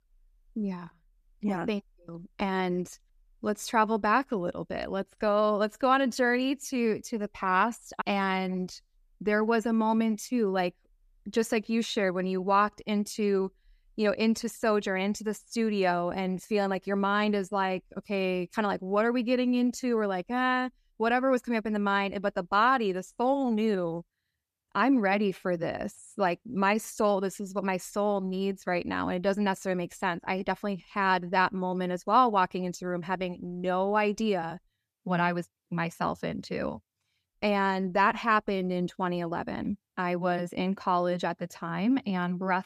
yeah thank you and let's travel back a little bit let's go let's go on a journey to to the past and there was a moment too like just like you shared when you walked into you know into sojour into the studio and feeling like your mind is like okay kind of like what are we getting into We're like uh, eh, whatever was coming up in the mind but the body the soul knew i'm ready for this like my soul this is what my soul needs right now and it doesn't necessarily make sense i definitely had that moment as well walking into a room having no idea what i was myself into and that happened in 2011 i was in college at the time and